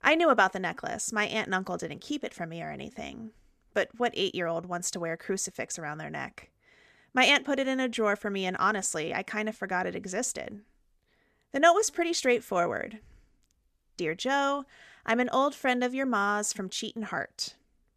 I knew about the necklace. My aunt and uncle didn't keep it from me or anything. But what eight-year-old wants to wear a crucifix around their neck? My aunt put it in a drawer for me, and honestly, I kind of forgot it existed. The note was pretty straightforward. Dear Joe, I'm an old friend of your ma's from Cheatin' Heart.